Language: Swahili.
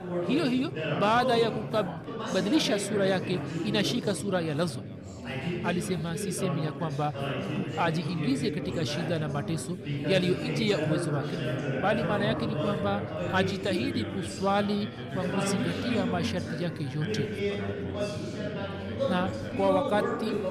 hiyo hiyo baada ya kubadilisha sura yake inashika sura ya laza alisema sisemi ya kwamba mtu ajiingize katika shida na mateso yaliyo nji ya uwezo wake bali maana yake ni kwamba ajitahidi kuswali kwa kuzingatia masharti yake yote na kwa wakati